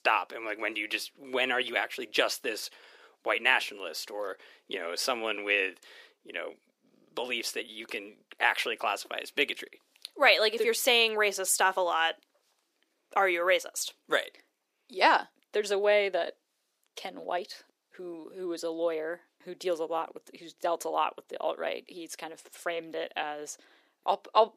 And like when do you just when are you actually just this white nationalist or you know someone with you know beliefs that you can actually classify as bigotry? Right. Like if the- you're saying racist stuff a lot, are you a racist? Right. Yeah. There's a way that can white who who is a lawyer who deals a lot with who's dealt a lot with the alt-right. He's kind of framed it as I'll